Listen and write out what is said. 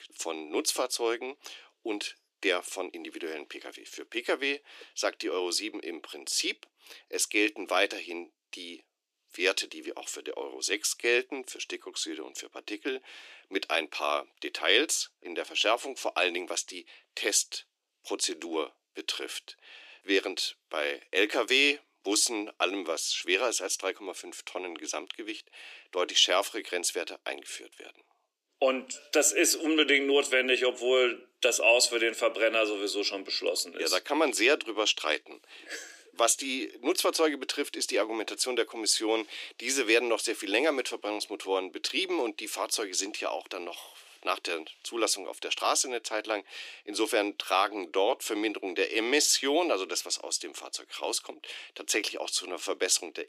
von Nutzfahrzeugen und der von individuellen PKW. Für PKW sagt die Euro 7 im Prinzip: Es gelten weiterhin die Werte, die wir auch für die Euro 6 gelten, für Stickoxide und für Partikel, mit ein paar Details in der Verschärfung, vor allen Dingen was die Testprozedur betrifft. Während bei Lkw Bussen, allem, was schwerer ist als 3,5 Tonnen Gesamtgewicht, deutlich schärfere Grenzwerte eingeführt werden. Und das ist unbedingt notwendig, obwohl das aus für den Verbrenner sowieso schon beschlossen ist. Ja, da kann man sehr drüber streiten. Was die Nutzfahrzeuge betrifft, ist die Argumentation der Kommission, diese werden noch sehr viel länger mit Verbrennungsmotoren betrieben und die Fahrzeuge sind ja auch dann noch. Nach der Zulassung auf der Straße eine Zeit lang. Insofern tragen dort Verminderungen der Emission, also das, was aus dem Fahrzeug rauskommt, tatsächlich auch zu einer Verbesserung der